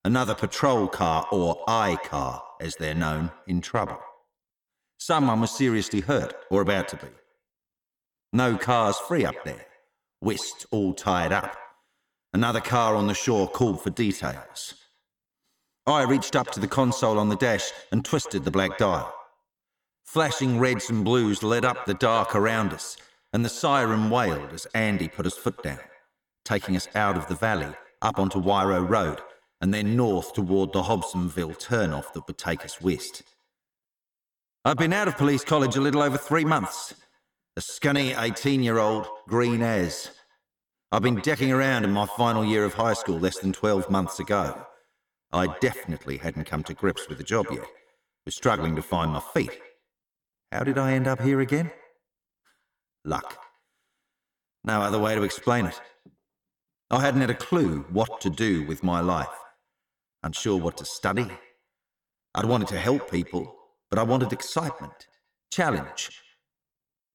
Another patrol car, or I car, as they're known, in trouble. Someone was seriously hurt, or about to be. No cars free up there. West all tied up. Another car on the shore called for details. I reached up to the console on the dash and twisted the black dial. Flashing reds and blues lit up the dark around us, and the siren wailed as Andy put his foot down. Taking us out of the valley up onto Wairo Road, and then north toward the Hobsonville turnoff that would take us west. I've been out of police college a little over three months. A scunny eighteen-year-old green as, i had been decking around in my final year of high school less than twelve months ago. I definitely hadn't come to grips with the job yet. Was struggling to find my feet. How did I end up here again? Luck. No other way to explain it. I hadn't had a clue what to do with my life unsure what to study i'd wanted to help people but i wanted excitement challenge